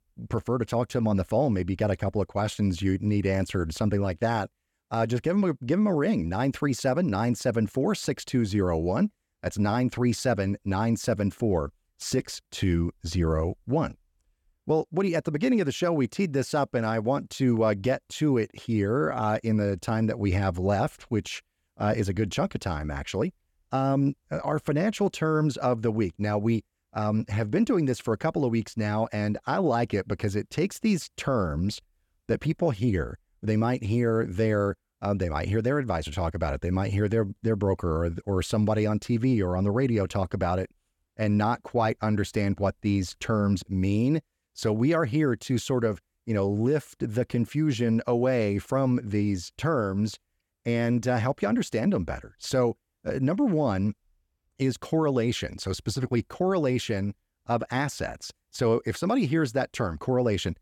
prefer to talk to him on the phone. Maybe you got a couple of questions you need answered, something like that. Uh, just give him a, give him a ring, 937-974-6201. That's 937-974-6201. Well, Woody, at the beginning of the show, we teed this up and I want to uh, get to it here, uh, in the time that we have left, which, uh, is a good chunk of time, actually. Um, our financial terms of the week. Now we, um, have been doing this for a couple of weeks now, and I like it because it takes these terms that people hear—they might hear their—they uh, might hear their advisor talk about it, they might hear their their broker or or somebody on TV or on the radio talk about it—and not quite understand what these terms mean. So we are here to sort of you know lift the confusion away from these terms and uh, help you understand them better. So uh, number one is correlation so specifically correlation of assets. So if somebody hears that term correlation,